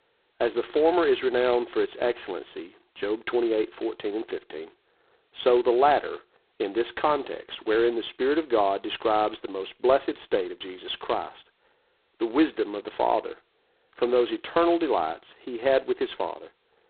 as the former is renowned for its excellency, Job twenty eight, fourteen and fifteen, so the latter, in this context, wherein the Spirit of God describes the most blessed state of Jesus Christ, the wisdom of the Father, from those eternal delights he had with his Father,